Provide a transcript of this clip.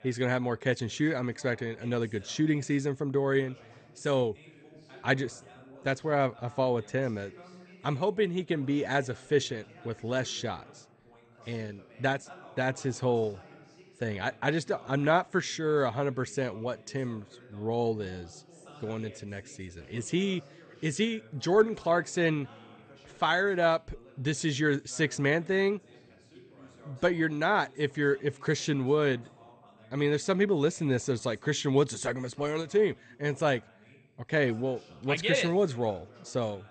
he's going to have more catch and shoot i'm expecting another good shooting season from dorian so i just that's where I, I fall with tim i'm hoping he can be as efficient with less shots and that's that's his whole thing i, I just don't, i'm not for sure 100% what tim's role is going into next season is he is he jordan clarkson Fire it up! This is your six man thing, but you're not. If you're if Christian Wood, I mean, there's some people listen this that's like Christian Wood's the second most player on the team, and it's like, okay, well, what's Christian it. Wood's role? So,